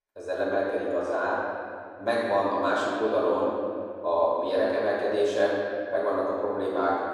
ezzel emelkedik az ár, megvan a másik oldalon a bérek emelkedése, megvannak a problémák